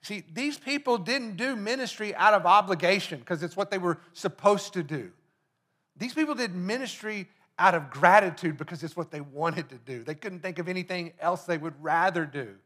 See, these people didn't do ministry out of obligation because it's what they were supposed to do. These people did ministry out of gratitude because it's what they wanted to do. They couldn't think of anything else they would rather do